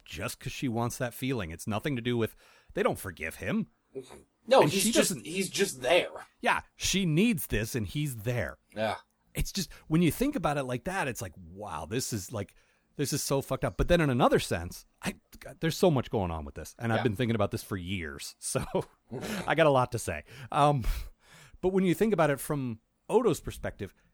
just because she wants that feeling. It's nothing to do with, they don't forgive him. No, and he's she just, doesn't, he's just there. Yeah. She needs this and he's there. Yeah. It's just, when you think about it like that, it's like, wow, this is like, this is so fucked up. But then, in another sense, I, God, there's so much going on with this, and yeah. I've been thinking about this for years. So, I got a lot to say. Um, but when you think about it from Odo's perspective,